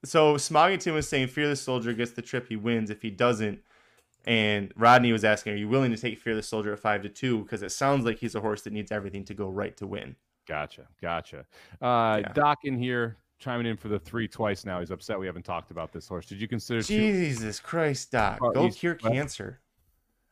So Smoggy Tim was saying Fearless Soldier gets the trip. He wins if he doesn't. And Rodney was asking, are you willing to take Fearless Soldier at five to two? Because it sounds like he's a horse that needs everything to go right to win. Gotcha. Gotcha. Uh, yeah. Doc in here chiming in for the three twice now. He's upset we haven't talked about this horse. Did you consider... Jesus she- Christ, Doc. Oh, go cure well, cancer.